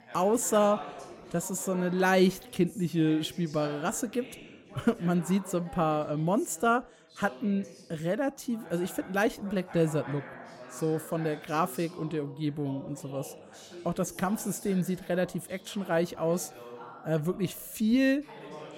außer, dass es so eine leicht kindliche spielbare Rasse gibt. Man sieht so ein paar äh, Monster, hatten relativ, also ich finde einen leichten Black Desert Look. So von der Grafik und der Umgebung und sowas. Auch das Kampfsystem sieht relativ actionreich aus. Äh, wirklich viel